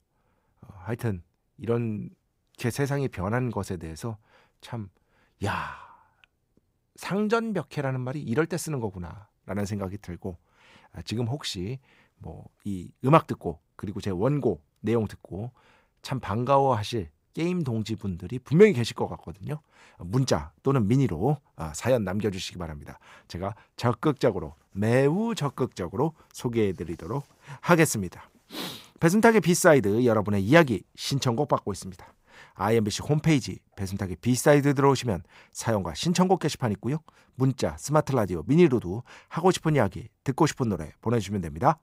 하여튼 이런 제 세상이 변한 것에 대해서 참야 상전벽해라는 말이 이럴 때 쓰는 거구나 라는 생각이 들고 지금 혹시 뭐이 음악 듣고 그리고 제 원고 내용 듣고 참 반가워하실 게임 동지분들이 분명히 계실 것 같거든요 문자 또는 미니로 사연 남겨주시기 바랍니다 제가 적극적으로 매우 적극적으로 소개해드리도록 하겠습니다. 배승탁의 비사이드 여러분의 이야기 신청곡 받고 있습니다. IMBC 홈페이지 배승탁의 비사이드 들어오시면 사용과 신청곡 게시판 있고요. 문자 스마트 라디오 미니로도 하고 싶은 이야기 듣고 싶은 노래 보내주시면 됩니다.